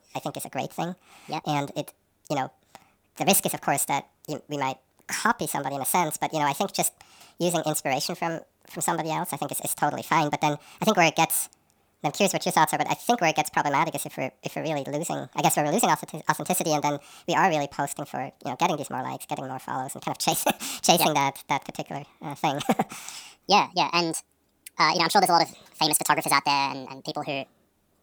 I think, is a great thing. Yeah, and it. You know, the risk is, of course, that you, we might copy somebody in a sense. But you know, I think just using inspiration from from somebody else, I think, is is totally fine. But then, I think where it gets and I'm curious what your thoughts are. But I think where it gets problematic is if we're if we're really losing. I guess where we're losing authentic, authenticity, and then. We are really posting for you know getting these more likes, getting more follows, and kind of chase, chasing chasing yeah. that that particular uh, thing. yeah, yeah, and uh, you know I'm sure there's a lot of famous photographers out there and and people who